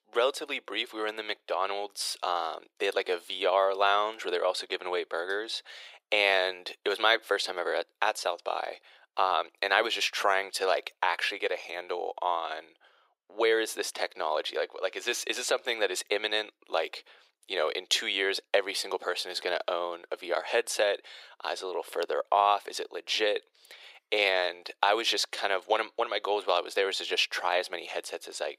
relatively brief. We were in the McDonald's. Um, they had like a VR lounge where they're also giving away burgers. And it was my first time ever at South by, um, and I was just trying to like actually get a handle on where is this technology like like is this is this something that is imminent like you know in two years every single person is going to own a VR headset? Uh, is a little further off? Is it legit? And I was just kind of one of one of my goals while I was there was to just try as many headsets as I